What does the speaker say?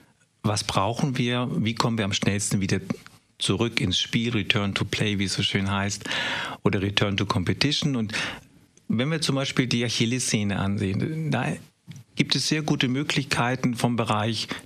was brauchen wir, wie kommen wir am schnellsten wieder zurück ins Spiel, Return to Play, wie es so schön heißt, oder Return to Competition. Und wenn wir zum Beispiel die Achillessehne ansehen, da gibt es sehr gute Möglichkeiten vom Bereich